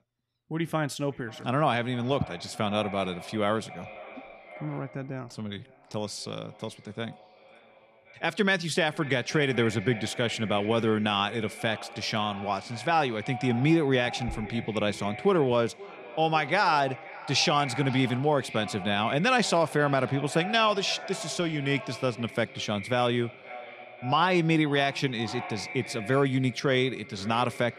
Where do you find Snowpiercer? I don't know. I haven't even looked. I just found out about it a few hours ago. Come on, write that down. Somebody, tell us. Uh, tell us what they think. After Matthew Stafford got traded, there was a big discussion about whether or not it affects Deshaun Watson's value. I think the immediate reaction from people that I saw on Twitter was, "Oh my God, Deshaun's going to be even more expensive now." And then I saw a fair amount of people saying, "No, this this is so unique. This doesn't affect Deshaun's value." My immediate reaction is it does. it's a very unique trade. It does not